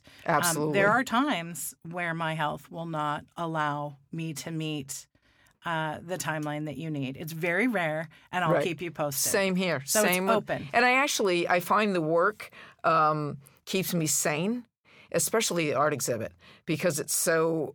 Absolutely. Um, there are times where my health will not allow me to meet uh, the timeline that you need. It's very rare, and I'll right. keep you posted. Same here. So Same it's open. With, and I actually I find the work. Um, Keeps me sane, especially the art exhibit because it's so